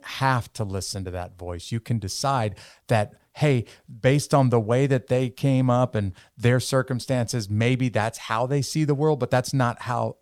have to listen to that voice you can decide that hey based on the way that they came up and their circumstances maybe that's how they see the world but that's not how